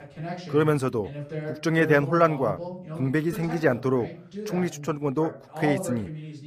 그러면서도 국정에 대한 혼란과 공백이 생기지 않도록 총리 추천권도 국회에 있으니